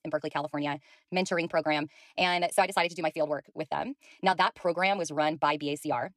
in Berkeley, California, mentoring program, and so I decided to do my field work with them. Now that program was run by BACR,